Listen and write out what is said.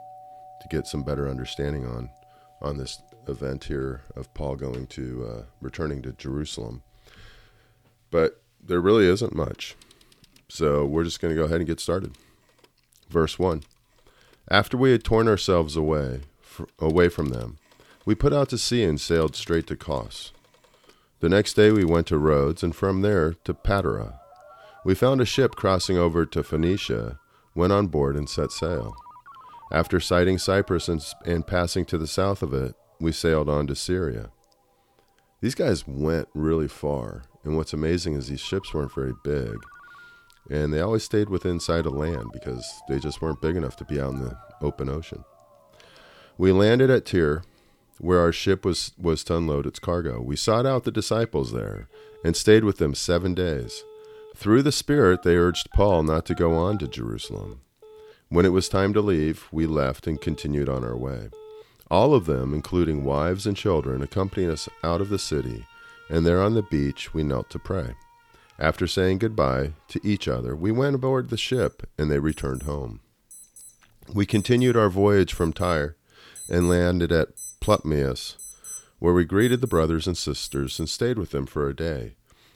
to get some better understanding on, on this event here of Paul going to, uh, returning to Jerusalem, but there really isn't much. So we're just going to go ahead and get started. Verse one, after we had torn ourselves away f- away from them, we put out to sea and sailed straight to Kos. The next day we went to Rhodes and from there to Patara, we found a ship crossing over to Phoenicia, went on board and set sail after sighting Cyprus and, and passing to the South of it. We sailed on to Syria. These guys went really far, and what's amazing is these ships weren't very big, and they always stayed within sight of land because they just weren't big enough to be out in the open ocean. We landed at Tyre, where our ship was was to unload its cargo. We sought out the disciples there and stayed with them seven days. Through the Spirit, they urged Paul not to go on to Jerusalem. When it was time to leave, we left and continued on our way. All of them, including wives and children, accompanied us out of the city, and there on the beach we knelt to pray. After saying goodbye to each other, we went aboard the ship and they returned home. We continued our voyage from Tyre and landed at Plutmius, where we greeted the brothers and sisters and stayed with them for a day.